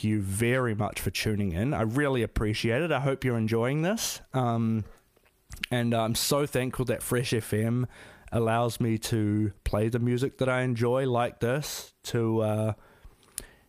you very much for tuning in. I really appreciate it. I hope you're enjoying this. Um and I'm so thankful that Fresh FM allows me to play the music that I enjoy like this to uh